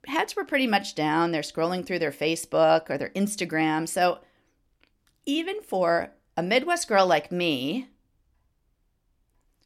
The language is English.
heads were pretty much down. They're scrolling through their Facebook or their Instagram. So even for a Midwest girl like me,